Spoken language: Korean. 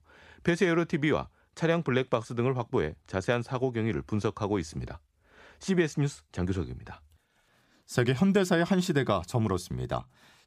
폐쇄 어로 TV와 차량 블랙박스 등을 확보해 자세한 사고 경위를 분석하고 있습니다. CBS 뉴스 장교석입니다. 세계 현대사의 한 시대가 저물었습니다.